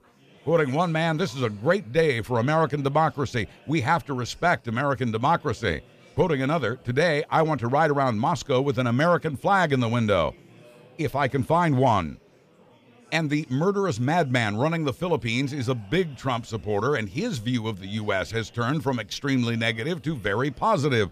Quoting one man, this is a great day for American democracy. We have to respect American democracy. Quoting another, today I want to ride around Moscow with an American flag in the window, if I can find one. And the murderous madman running the Philippines is a big Trump supporter, and his view of the U.S. has turned from extremely negative to very positive.